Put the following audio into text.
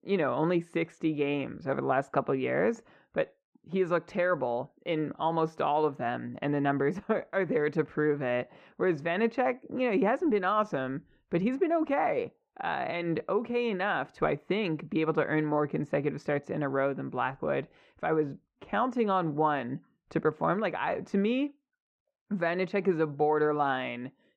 you know only 60 games over the last couple of years but he has looked terrible in almost all of them and the numbers are, are there to prove it whereas vanicek you know he hasn't been awesome but he's been okay uh, and okay enough to, I think, be able to earn more consecutive starts in a row than Blackwood. If I was counting on one to perform, like I, to me, Vanacek is a borderline